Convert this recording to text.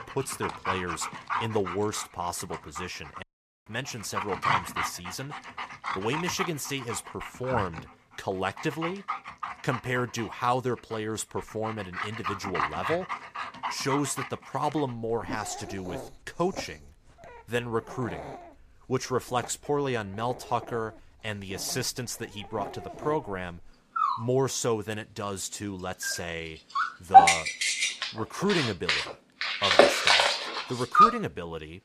puts their players in the worst possible position. And I've mentioned several times this season, the way Michigan State has performed collectively compared to how their players perform at an individual level shows that the problem more has to do with coaching than recruiting. Which reflects poorly on Mel Tucker and the assistance that he brought to the program more so than it does to, let's say, the recruiting ability of the staff. The recruiting ability,